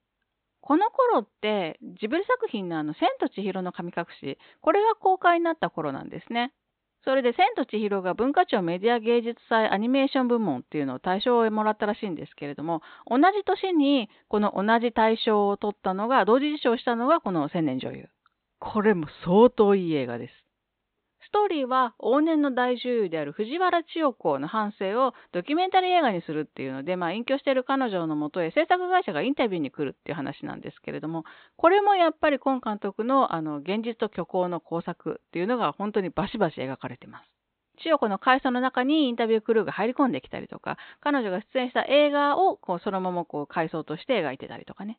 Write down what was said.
。この頃って、ジブリ作品のあの、千と千尋の神隠し、これが公開になった頃なんですね。それで千と千尋が文化庁メディア芸術祭アニメーション部門っていうのを対象をもらったらしいんですけれども、同じ年にこの同じ対象を取ったのが、同時受賞したのがこの千年女優。これも相当いい映画です。ストーリーは往年の大獣医である藤原千代子の反省をドキュメンタリー映画にするっていうので、まあ、隠居している彼女のもとへ制作会社がインタビューに来るっていう話なんですけれども、これもやっぱり今監督の,あの現実と虚構の工作っていうのが本当にバシバシ描かれてます。千代子の階層の中にインタビュークルーが入り込んできたりとか、彼女が出演した映画をこうそのままこう階層として描いてたりとかね